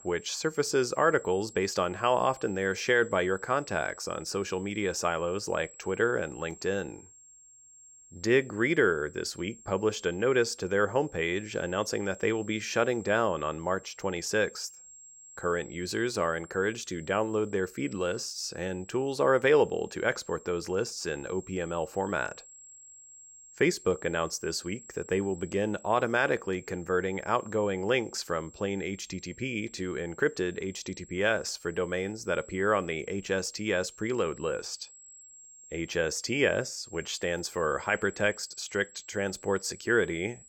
which surfaces articles based on how often they are shared by your contacts on social media silos like Twitter and LinkedIn. Dig Reader this week published a notice to their homepage announcing that they will be shutting down on March 26th. Current users are encouraged to download their feed lists, and tools are available to export those lists in OPML format. Facebook announced this week that they will begin automatically converting outgoing links from plain HTTP to encrypted HTTPS for domains that appear on the HSTS preload list. HSTS, which stands for Hypertext Strict Transport Security,